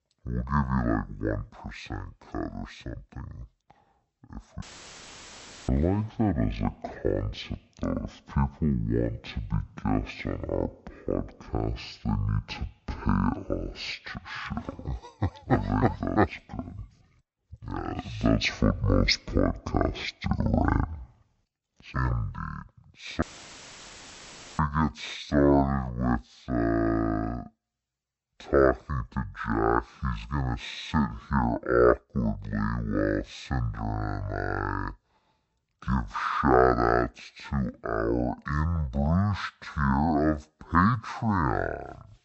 we'll give you like 1% cut or something if we I like that as a concept, though. If people want to be guests on our podcast, they need to pay us to show. I think that's good. Yeah, that's what most podcasts do, right? So. Indeed. So we get started with uh, talking to Jack, he's going to sit here awkwardly while Cinder and I give shout outs to our In Bruges tier of Patreon.